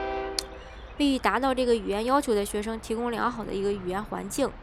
，为达到这个语言要求的学生提供良好的一个语言环境